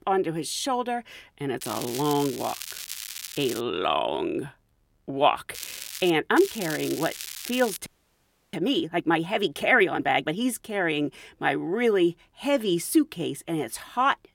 onto his shoulder and it's a long walk a long walk and I'm carrying what Feels to me like my heavy carry-on bag, but he's carrying my really heavy suitcase and it's hot